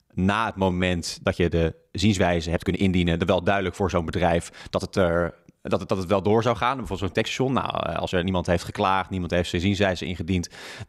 na het moment dat je de zienswijze hebt kunnen indienen, er wel duidelijk voor zo'n bedrijf dat het, er, dat, het, dat het wel door zou gaan. Bijvoorbeeld zo'n tankstation. Nou, als er niemand heeft geklaagd, niemand heeft zijn zienswijze ingediend,